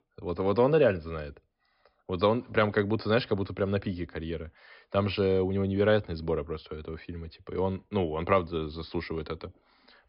Вот, вот, он реально знает. Вот он прям как будто, знаешь, как будто прям на пике карьеры. Там же у него невероятные сборы просто у этого фильма, типа. И он, ну, он правда заслуживает это.